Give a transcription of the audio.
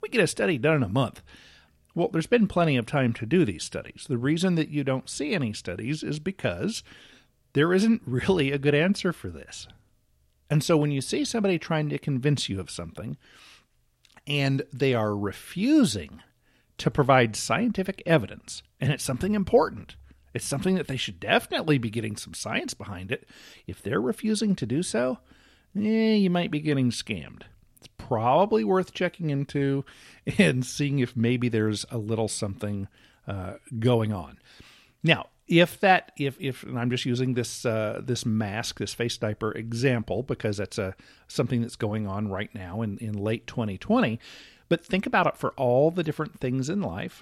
We get a study done in a month well there's been plenty of time to do these studies the reason that you don't see any studies is because there isn't really a good answer for this and so when you see somebody trying to convince you of something and they are refusing to provide scientific evidence and it's something important it's something that they should definitely be getting some science behind it if they're refusing to do so eh, you might be getting scammed Probably worth checking into and seeing if maybe there's a little something uh, going on. Now, if that, if, if, and I'm just using this, uh, this mask, this face diaper example, because that's a uh, something that's going on right now in, in late 2020. But think about it for all the different things in life